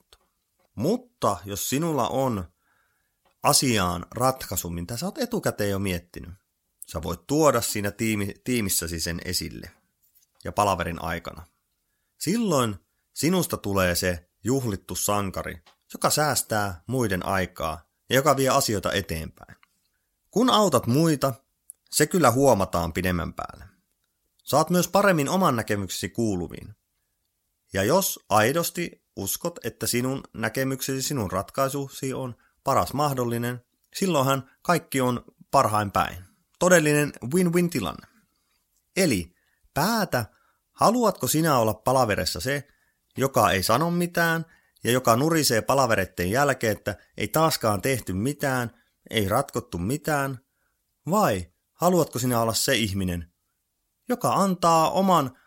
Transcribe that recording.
Mutta jos sinulla on asiaan ratkaisu, mitä sä oot etukäteen jo miettinyt, sä voit tuoda siinä tiimissäsi sen esille ja palaverin aikana. Silloin Sinusta tulee se juhlittu sankari, joka säästää muiden aikaa ja joka vie asioita eteenpäin. Kun autat muita, se kyllä huomataan pidemmän päälle. Saat myös paremmin oman näkemyksesi kuuluviin. Ja jos aidosti uskot, että sinun näkemyksesi, sinun ratkaisusi on paras mahdollinen, silloinhan kaikki on parhain päin. Todellinen win-win tilanne. Eli päätä, haluatko sinä olla palaveressä se, joka ei sano mitään ja joka nurisee palaveretteen jälkeen, että ei taaskaan tehty mitään, ei ratkottu mitään, vai haluatko sinä olla se ihminen, joka antaa oman